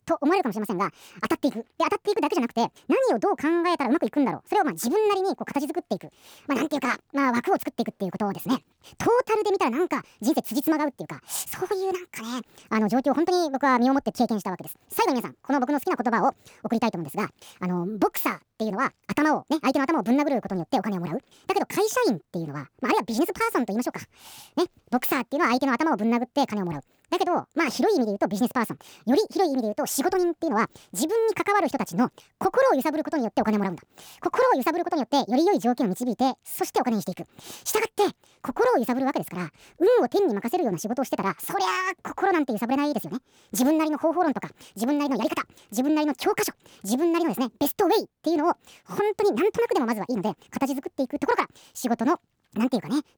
と思われるかもしれませんが、当たっていく。で、当たっていくだけじゃなくて、何をどう考えたらうまくいくんだろう。それをまあ自分なりにこう形作っていくま何、あ、ていうか、まあ枠を作っていくっていうことですね。トータルで見たらなんか人生辻褄がうっていうか、そういうなんかね。あの状況を本当に僕は身をもって経験したわけです。最後に皆さんこの僕の好きな言葉を送りたいと思うんですが、あのボクサーっていうのは？頭をね相手の頭をぶん殴ることによってお金をもらうだけど会社員っていうのは、まあるいはビジネスパーソンといいましょうか、ね、ボクサーっていうのは相手の頭をぶん殴って金をもらうだけどまあ広い意味で言うとビジネスパーソンより広い意味で言うと仕事人っていうのは自分に関わる人たちの心を揺さぶることによってお金をもらうんだ。心を揺さぶることによってより良い条件を導いてそしてお金にしていくしたがって心を揺さぶるわけですから運を天に任せるような仕事をしてたらそりゃあ心なんて揺さぶれないですよね。自分なりの方法論とか自分なりのやり方自分なりの教科書自分なりのですねベストウェイっていうのを本当になんとなくでもまずはいいので形作っていくところから仕事のなんていうかね